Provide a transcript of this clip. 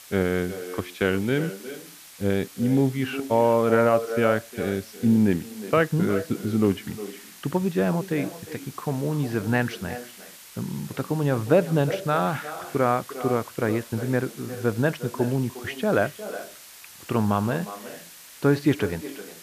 kościelnym, i mówisz o relacjach z innymi, tak? hmm. z, z ludźmi. Tu powiedziałem o tej takiej komunii zewnętrznej. Bo ta komunia wewnętrzna, która, która, która jest, ten wymiar wewnętrzny komunii w kościele, którą mamy, to jest jeszcze więcej.